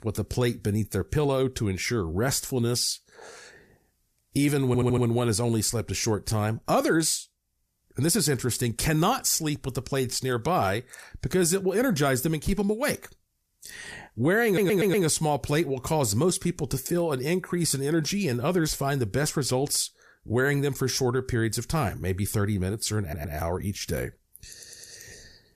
with a plate beneath their pillow to ensure restfulness, even when one has only slept a short time. Others, and this is interesting, cannot sleep with the plates nearby because it will energize them and keep them awake wearing a small plate will cause most people to feel an increase in energy and others find the best results wearing them for shorter periods of time maybe 30 minutes or an hour each day